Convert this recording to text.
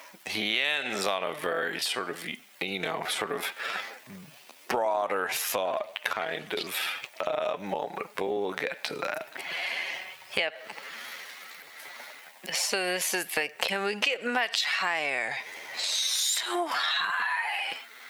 he ends on a very sort of, you know, sort of broader thought kind of uh, moment, but we'll get to that. Yep. So, this is the can we get much higher? So high.